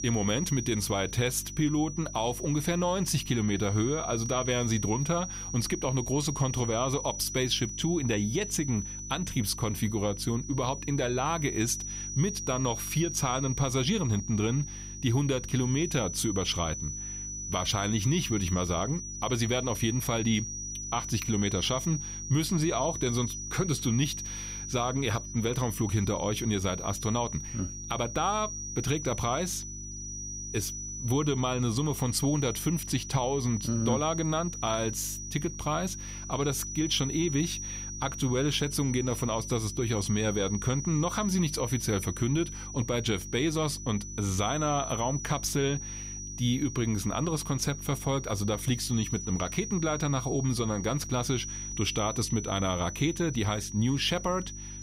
im Moment mit den zwei Testpiloten auf ungefähr 90 Kilometer Höhe, also da wären sie drunter. Und es gibt auch eine große Kontroverse, ob Spaceship Two in der jetzigen Antriebskonfiguration überhaupt in der Lage ist, mit dann noch vier zahlenden Passagieren hinten drin die 100 Kilometer zu überschreiten. Wahrscheinlich nicht, würde ich mal sagen, aber sie werden auf jeden Fall die 80 Kilometer schaffen, müssen sie auch, denn sonst könntest du nicht sagen, ihr habt einen Weltraumflug hinter euch und ihr seid Astronauten. Hm. Aber da beträgt der Preis, es wurde mal eine Summe von 250.000 mhm. Dollar genannt als Ticketpreis, aber das gilt schon ewig. Aktuelle Schätzungen gehen davon aus, dass es durchaus mehr werden könnten. Noch haben sie nichts offiziell verkündet und bei Jeff Bezos und seiner Raumkapsel die übrigens ein anderes Konzept verfolgt, also da fliegst du nicht mit einem Raketengleiter nach oben, sondern ganz klassisch, du startest mit einer Rakete, die heißt New Shepard,